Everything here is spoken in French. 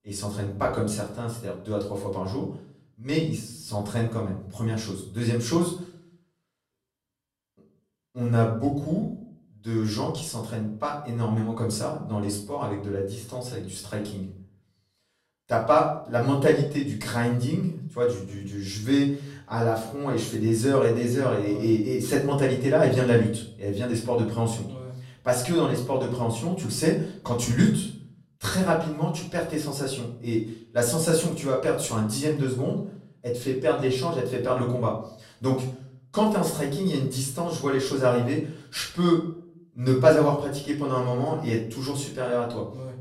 et il s'entraîne pas comme certains, c'est-à-dire deux à trois fois par jour, mais il s'entraîne quand même. Première chose. Deuxième chose, on a beaucoup de gens qui s'entraînent pas énormément comme ça dans les sports avec de la distance, avec du striking. Tu n'as pas la mentalité du grinding, tu vois, du, du, du je vais à l'affront et je fais des heures et des heures. Et, ouais. et, et cette mentalité-là, elle vient de la lutte et elle vient des sports de préhension. Ouais. Parce que dans les sports de préhension, tu le sais, quand tu luttes, très rapidement, tu perds tes sensations. Et la sensation que tu vas perdre sur un dixième de seconde, elle te fait perdre l'échange, elle te fait perdre le combat. Donc, quand tu es en striking, il y a une distance, je vois les choses arriver, je peux ne pas avoir pratiqué pendant un moment et être toujours supérieur à toi.